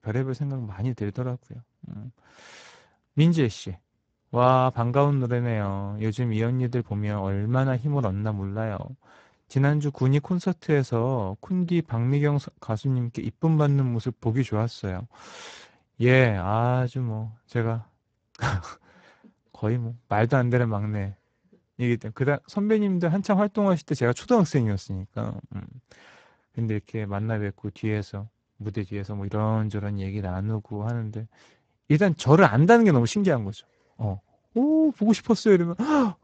별의별 생각 많이 들더라고요 음. 민재 지씨와 반가운 노래네요 요즘 이 언니들 보면 얼마나 힘을 얻나 몰라요 지난주 군이 콘서트에서 쿤디 박미경 가수님께 이쁨 받는 모습 보기 좋았어요 예 아주 뭐 제가 거의 뭐 말도 안 되는 막내 얘기 때문에 그닥 선배님들 한참 활동하실 때 제가 초등학생이었으니까 음 근데 이렇게 만나 뵙고 뒤에서 무대 뒤에서 뭐 이런저런 얘기 나누고 하는데 일단 저를 안다는 게 너무 신기한 거죠. 어오 보고 싶었어 요 이러면